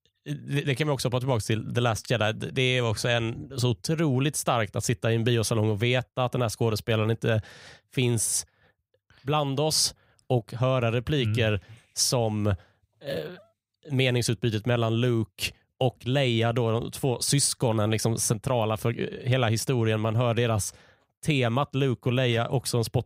det, det kan vi också hoppa tillbaka till, The Last Jedi. Det är också en, så otroligt starkt att sitta i en biosalong och veta att den här skådespelaren inte finns bland oss och höra repliker mm. som eh, meningsutbytet mellan Luke och Leia, då, de två syskonen liksom centrala för hela historien. Man hör deras Temat Luke och Leia, också en